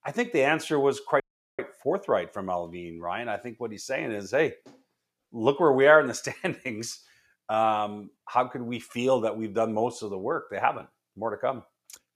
I think the answer was quite forthright from Alvin Ryan. I think what he's saying is hey, look where we are in the standings. Um, how could we feel that we've done most of the work? They haven't. More to come.